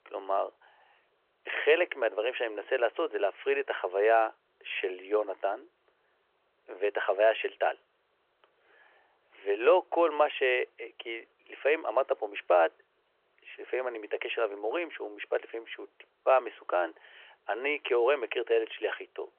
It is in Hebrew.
כלומר, חלק מהדברים שאני מנסה לעשות זה להפריד את החוויה של יונתן ואת החוויה של טל. ולא כל מה ש... כי לפעמים אמרת פה משפט, שלפעמים אני מתעקש עליו עם הורים, שהוא משפט לפעמים שהוא טיפה מסוכן, אני כהורה מכיר את הילד שלי הכי